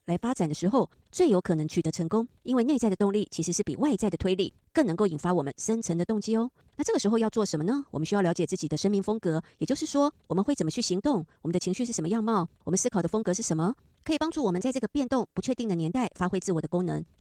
来发展的时候，最有可能取得成功。因为内在的动力其实是比外在的推力更能够引发我们深层的动机哦。那这个时候要做什么呢？我们需要了解自己的生命风格，也就是说，我们会怎么去行动？我们的情绪是什么样貌？我们思考的风格是什么？可以帮助我们在这个变动不确定的年代发挥自我的功能